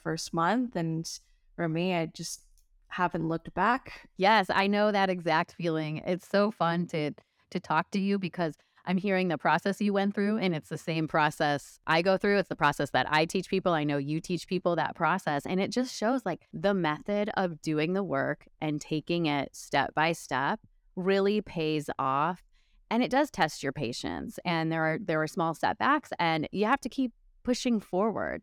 first month. And for me, I just haven't looked back. Yes, I know that exact feeling. It's so fun to to talk to you because I'm hearing the process you went through, and it's the same process I go through. It's the process that I teach people. I know you teach people that process. And it just shows like the method of doing the work and taking it step by step really pays off and it does test your patience and there are there are small setbacks and you have to keep pushing forward